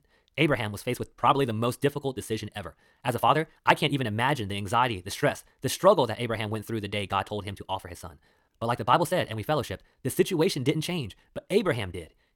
Abraham was faced with probably the most difficult decision ever. As a father, I can't even imagine the anxiety, the stress, the struggle that Abraham went through the day God told him to offer his son. But like the Bible said and we fellowshiped, the situation didn't change, but Abraham did.